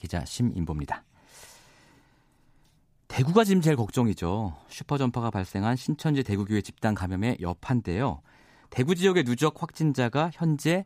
심인보입니다. 대구가 지금 제일 걱정이죠. 슈퍼 전파가 발생한 신천지 대구 교회 집단 감염의 여파인데요. 대구 지역의 누적 확진자가